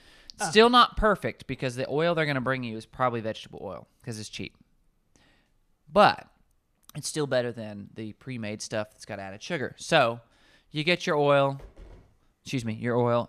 uh. still not perfect because the oil they're going to bring you is probably vegetable oil because it's cheap. But. It's still better than the pre-made stuff that's got added sugar. So, you get your oil, excuse me, your oil